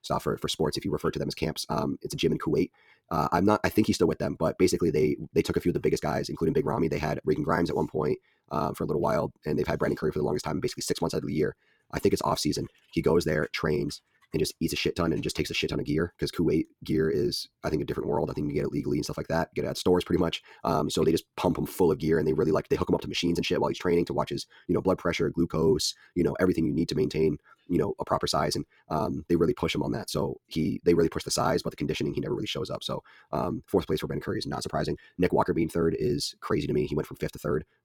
stuff for, for sports. If you refer to them as camps, um, it's a gym in Kuwait. Uh, I'm not. I think he's still with them, but basically they they took a few of the biggest guys, including Big Ramy. They had Regan Grimes at one point um, for a little while, and they've had Brandon Curry for the longest time. Basically, six months out of the year, I think it's off season. He goes there, trains and just eats a shit ton and just takes a shit ton of gear because kuwait gear is i think a different world i think you get it legally and stuff like that you get it at stores pretty much Um, so they just pump him full of gear and they really like they hook him up to machines and shit while he's training to watch his you know blood pressure glucose you know everything you need to maintain you know a proper size and um, they really push him on that so he they really push the size but the conditioning he never really shows up so um, fourth place for brandon curry is not surprising nick walker being third is crazy to me he went from fifth to third